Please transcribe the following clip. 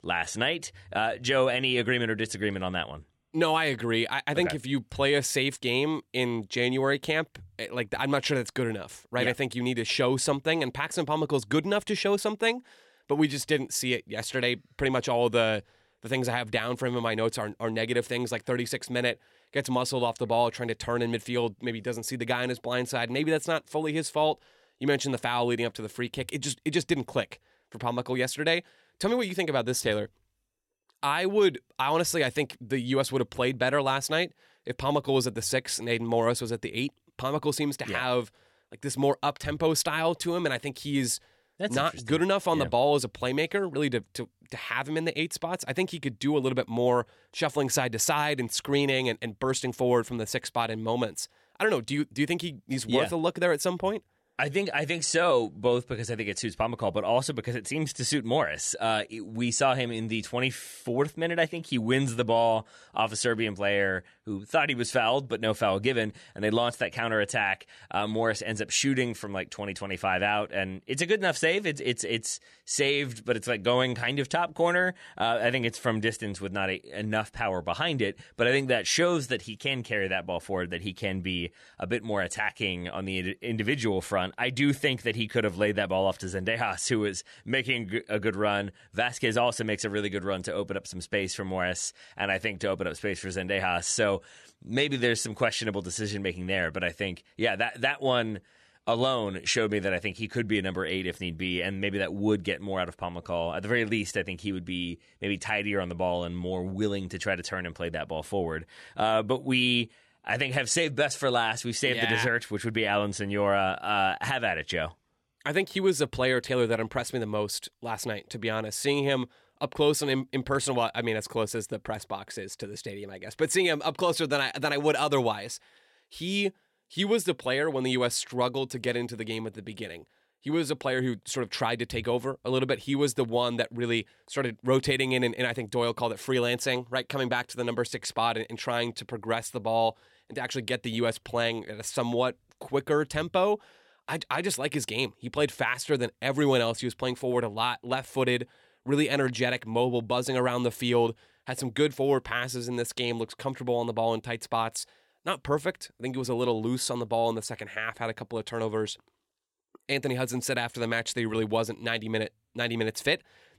last night. Uh, Joe, any agreement or disagreement on that one? No, I agree. I, I okay. think if you play a safe game in January camp, like I'm not sure that's good enough, right? Yeah. I think you need to show something. And Pax and is good enough to show something, but we just didn't see it yesterday. Pretty much all the the things I have down for him in my notes are, are negative things, like 36 minute gets muscled off the ball, trying to turn in midfield, maybe doesn't see the guy on his blind side. Maybe that's not fully his fault. You mentioned the foul leading up to the free kick. It just it just didn't click for Pomacle yesterday. Tell me what you think about this, Taylor. I would I honestly I think the US would have played better last night if Pomucle was at the six and Aiden Morris was at the eight. Pomacle seems to yeah. have like this more up tempo style to him. And I think he's That's not good enough on yeah. the ball as a playmaker, really, to, to, to have him in the eight spots. I think he could do a little bit more shuffling side to side and screening and, and bursting forward from the six spot in moments. I don't know. Do you, do you think he, he's worth yeah. a look there at some point? I think I think so. Both because I think it suits Pomacol, but also because it seems to suit Morris. Uh, it, we saw him in the 24th minute. I think he wins the ball off a Serbian player who thought he was fouled, but no foul given. And they launched that counter attack. Uh, Morris ends up shooting from like 20, 25 out, and it's a good enough save. It's it's it's saved, but it's like going kind of top corner. Uh, I think it's from distance with not a, enough power behind it. But I think that shows that he can carry that ball forward. That he can be a bit more attacking on the individual front. I do think that he could have laid that ball off to Zendejas who is making a good run. Vasquez also makes a really good run to open up some space for Morris and I think to open up space for Zendejas. So maybe there's some questionable decision making there, but I think yeah, that that one alone showed me that I think he could be a number 8 if need be and maybe that would get more out of Call. At the very least I think he would be maybe tidier on the ball and more willing to try to turn and play that ball forward. Uh, but we I think have saved best for last. We saved yeah. the dessert, which would be Alan Senora. Uh, have at it, Joe. I think he was a player Taylor that impressed me the most last night. To be honest, seeing him up close and in, in person—I well, mean, as close as the press box is to the stadium, I guess—but seeing him up closer than I than I would otherwise, he he was the player when the U.S. struggled to get into the game at the beginning. He was a player who sort of tried to take over a little bit. He was the one that really started rotating in, and, and I think Doyle called it freelancing, right? Coming back to the number six spot and, and trying to progress the ball. And to actually get the U.S. playing at a somewhat quicker tempo. I, I just like his game. He played faster than everyone else. He was playing forward a lot, left footed, really energetic, mobile, buzzing around the field, had some good forward passes in this game, looks comfortable on the ball in tight spots. Not perfect. I think he was a little loose on the ball in the second half, had a couple of turnovers. Anthony Hudson said after the match that he really wasn't 90 minute. 90 minutes fit.